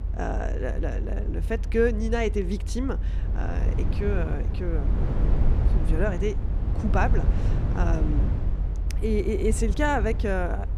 euh, le, le, le fait que Nina était victime euh, et que, euh, et que le, le, son violeur était coupable. Euh, et, et, et c'est le cas avec,